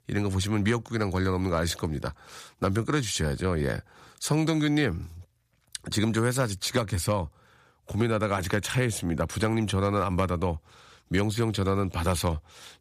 이런 거 보시면 미역국이랑 관련 없는 거 아실 겁니다. 남편 끌어주셔야죠. 예. 성동균님. 지금 저 회사 지각해서 고민하다가 아직까지 차에있습니다 부장님 전화는 안 받아도, 명수형 전화는 받아서